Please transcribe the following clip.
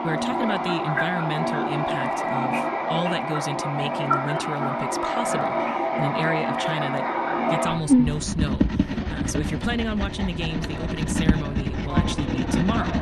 We're talking about the environmental impact of all that goes into making the Winter Olympics possible in an area of China that gets almost no snow. Uh, so if you're planning on watching the Games, the opening ceremony will actually be tomorrow,